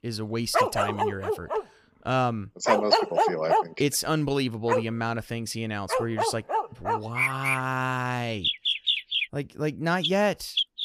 is a waste of time and your effort. Um That's how most people feel, I think. It's unbelievable the amount of things he announced where you're just like, "Why?" Like like not yet.